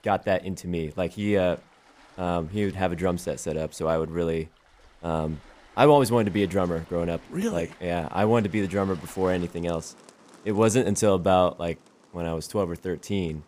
got that into me. Like he uh, um, he would have a drum set set up, so I would really um, I've always wanted to be a drummer growing up. Really? Like, yeah. I wanted to be the drummer before anything else. It wasn't until about like when I was twelve or thirteen